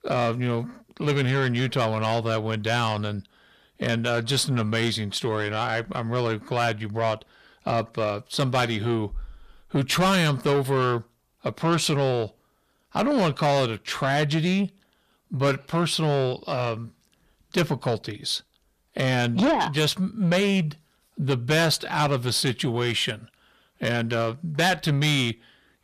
uh, you know, living here in Utah when all that went down and and uh, just an amazing story and I I'm really glad you brought up uh, somebody who who triumphed over a personal I don't want to call it a tragedy but personal um, difficulties. And yeah. just made the best out of a situation, and uh, that to me